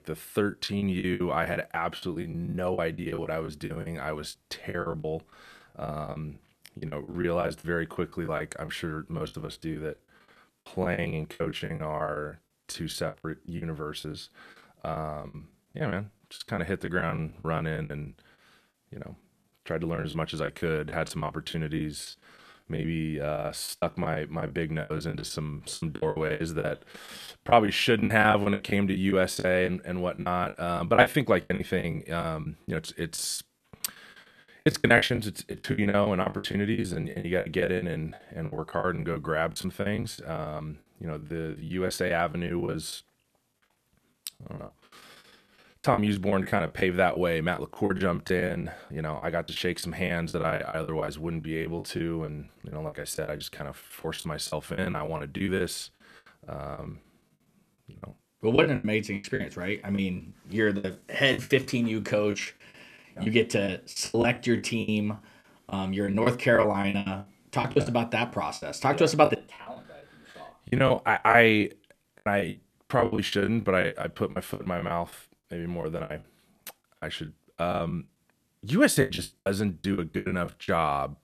the 13u i had absolutely no idea what i was doing i was terrible um you know realized very quickly like i'm sure most of us do that Playing and coaching are two separate universes. Um, yeah, man, just kind of hit the ground running, and you know, tried to learn as much as I could. Had some opportunities. Maybe uh, stuck my my big nose into some some doorways that probably shouldn't have when it came to USA and and whatnot. Uh, but I think like anything, um, you know, it's. it's it's connections. It's, it's who, you know, and opportunities and, and you got to get in and, and work hard and go grab some things. Um, you know, the, the USA Avenue was, I don't know, Tom Usborn kind of paved that way. Matt LaCour jumped in, you know, I got to shake some hands that I, I otherwise wouldn't be able to. And, you know, like I said, I just kind of forced myself in. I want to do this. Um, you know, Well, what an amazing experience, right? I mean, you're the head 15U coach, yeah. You get to select your team. Um, you're in North Carolina. Talk to yeah. us about that process. Talk yeah. to us about the talent. That you, saw. you know, I, I and I probably shouldn't, but I, I put my foot in my mouth maybe more than I I should. Um, USA just doesn't do a good enough job